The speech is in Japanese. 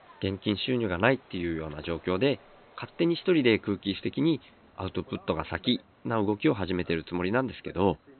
現金収入がないっていうような状況で勝手に一人で空気質的にアウトプットが先な動きを始めてるつもりなんですけど